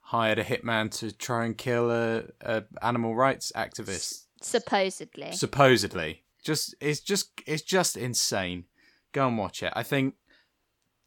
hired a hitman to try and kill a, a animal rights activist. Supposedly. Supposedly. Just it's just it's just insane. Go and watch it. I think